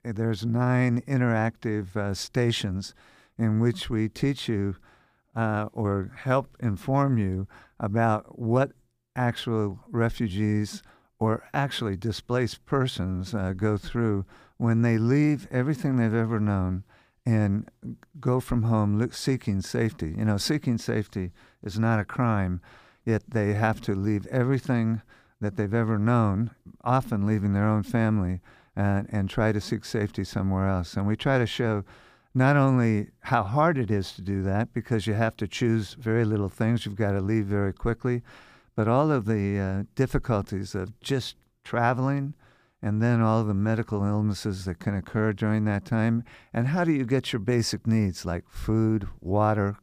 there's nine interactive uh, stations in which we teach you uh, or help inform you about what Actual refugees or actually displaced persons uh, go through when they leave everything they've ever known and go from home seeking safety. You know, seeking safety is not a crime, yet they have to leave everything that they've ever known, often leaving their own family, uh, and try to seek safety somewhere else. And we try to show not only how hard it is to do that because you have to choose very little things, you've got to leave very quickly. But all of the uh, difficulties of just traveling and then all the medical illnesses that can occur during that time. And how do you get your basic needs like food, water,